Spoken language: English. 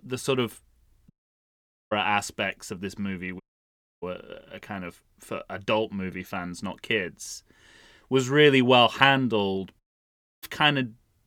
the sort of horror aspects of this movie, which a, a kind of for adult movie fans, not kids, was really well handled, enough kind of